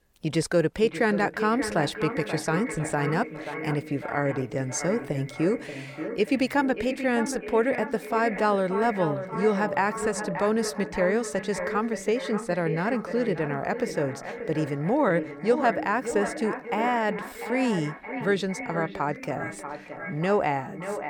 you just go to Patreon.com/science and sign up. And if you've already done so, thank you. If you become a Patreon supporter at the five-dollar level, you'll have access to bonus materials such as conversations that are not included in our episodes. But even more, you'll have access to ad-free versions of our podcast. No ads.